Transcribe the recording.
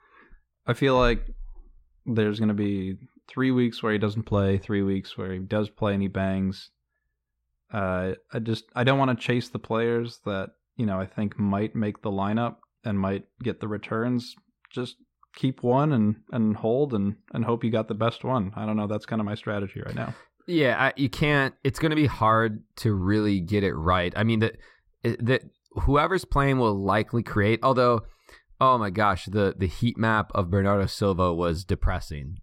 I feel like there's going to be three weeks where he doesn't play three weeks where he does play any bangs uh, i just i don't want to chase the players that you know i think might make the lineup and might get the returns just keep one and and hold and and hope you got the best one i don't know that's kind of my strategy right now yeah I, you can't it's going to be hard to really get it right i mean that the, whoever's playing will likely create although Oh my gosh, the the heat map of Bernardo Silva was depressing.